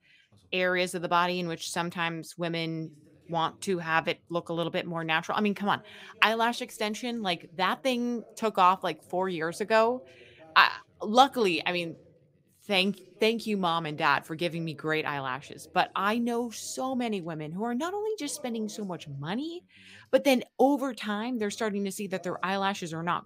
areas of the body in which sometimes women want to have it look a little bit more natural i mean come on eyelash extension like that thing took off like 4 years ago I, luckily i mean Thank, thank you, mom and dad for giving me great eyelashes. But I know so many women who are not only just spending so much money, but then over time, they're starting to see that their eyelashes are not